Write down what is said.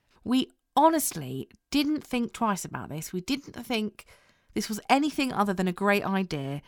We honestly didn't think twice about this we didn't think. This was anything other than a great idea